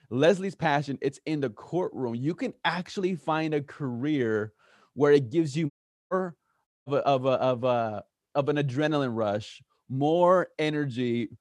Leslie's passion, it's in the courtroom. You can actually find a career where it gives you more of a, of a, of a of an adrenaline rush, more energy,